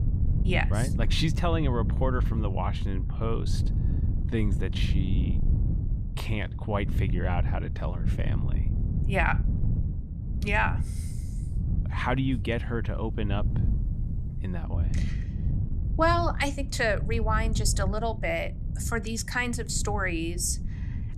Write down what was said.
Yes. Right? Like she's telling a reporter from the Washington Post things that she can't quite figure out how to tell her family. Yeah. Yeah how do you get her to open up in that way well i think to rewind just a little bit for these kinds of stories